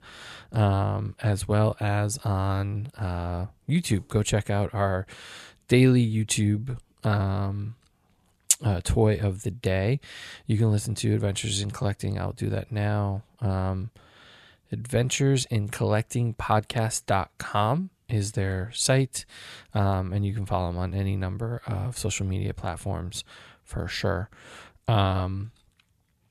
um, as well as on, uh, YouTube, go check out our daily YouTube, um, uh, toy of the day. You can listen to adventures in collecting. I'll do that now. Um, adventures in collecting podcast.com is their site. Um, and you can follow them on any number of social media platforms for sure. Um,